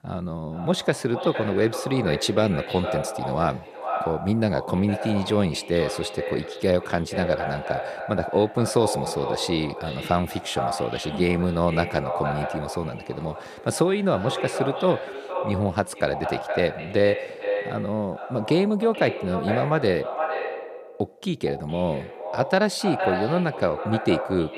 あのもしかするとこのウェブ3の一番のコンテンツっていうのは。こうみんながコミュニティにジョインしてそしてこう生きがいを感じながらなんか、ま、だオープンソースもそうだしあのファンフィクションもそうだしゲームの中のコミュニティもそうなんだけども、うんまあ、そういうのはもしかすると日本初から出てきてであの、まあ、ゲーム業界っていうのは今まで大きいけれども。新しいこう世の中を見ていく